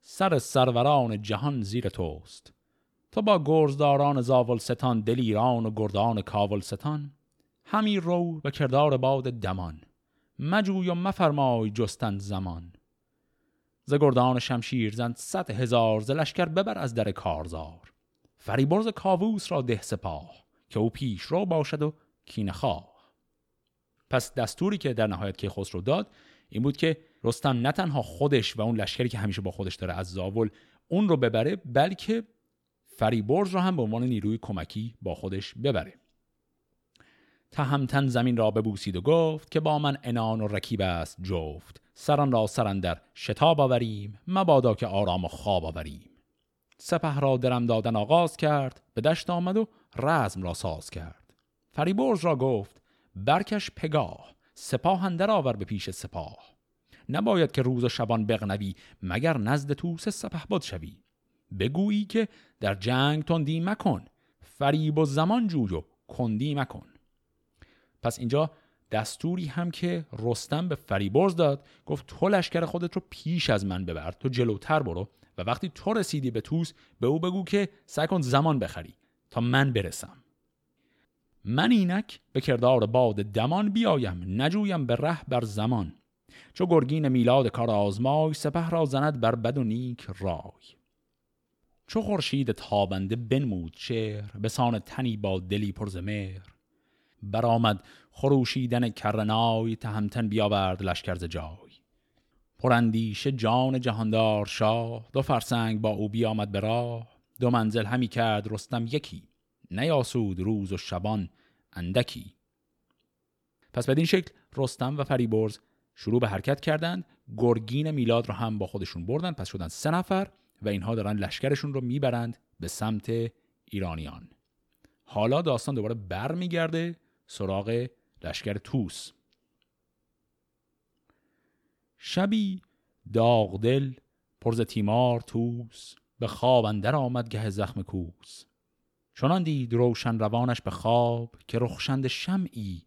سر سروران جهان زیر توست تو با گرزداران زاول ستان دلیران و گردان کاول ستان همی رو و کردار باد دمان مجوی یا مفرمای جستن زمان ز گردان شمشیر زند صد هزار ز لشکر ببر از در کارزار فریبرز کاووس را ده سپاه که او پیش رو باشد و کینه پس دستوری که در نهایت که رو داد این بود که رستم نه تنها خودش و اون لشکری که همیشه با خودش داره از زاول اون رو ببره بلکه فریبرز را هم به عنوان نیروی کمکی با خودش ببره تهمتن زمین را ببوسید و گفت که با من انان و رکیب است جفت سران را سران در شتاب آوریم مبادا که آرام و خواب آوریم سپه را درم دادن آغاز کرد به دشت آمد و رزم را ساز کرد فریبرز را گفت برکش پگاه سپاه اندر آور به پیش سپاه نباید که روز و شبان بغنوی مگر نزد توس سپه شوی بگویی که در جنگ تندی مکن فریب و زمان جوجو کندی مکن پس اینجا دستوری هم که رستم به فریبرز داد گفت تو لشکر خودت رو پیش از من ببرد تو جلوتر برو و وقتی تو رسیدی به توس به او بگو که سکن زمان بخری تا من برسم من اینک به کردار باد دمان بیایم نجویم به ره بر زمان چو گرگین میلاد کار آزمای سپه را زند بر بد و نیک رای چو خورشید تابنده بنمود شهر بهسان تنی با دلی پر زمیر. برآمد خروشیدن کرنای تهمتن بیاورد لشکر جای پرندیش جان جهاندار شاه دو فرسنگ با او بیامد به راه دو منزل همی کرد رستم یکی نیاسود روز و شبان اندکی پس به این شکل رستم و فریبرز شروع به حرکت کردند گرگین میلاد را هم با خودشون بردن پس شدن سه نفر و اینها دارن لشکرشون رو میبرند به سمت ایرانیان حالا داستان دوباره برمیگرده سراغ لشکر توس شبی داغ دل پرز تیمار توس به خواب اندر آمد گه زخم کوس چنان دید روشن روانش به خواب که رخشند شمعی